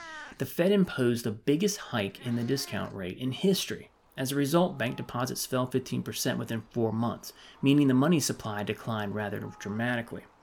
the fed imposed the biggest hike in the discount rate in history. as a result, bank deposits fell 15% within four months, meaning the money supply declined rather dramatically.